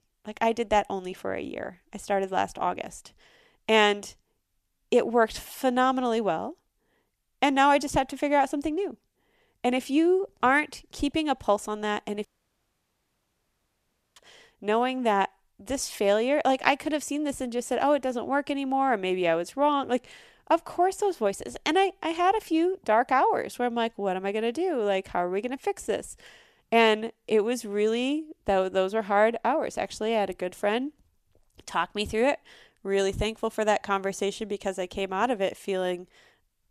Like, I did that only for a year. I started last August and it worked phenomenally well. And now I just have to figure out something new. And if you aren't keeping a pulse on that and if knowing that this failure like i could have seen this and just said oh it doesn't work anymore or maybe i was wrong like of course those voices and i i had a few dark hours where i'm like what am i going to do like how are we going to fix this and it was really though those were hard hours actually i had a good friend talk me through it really thankful for that conversation because i came out of it feeling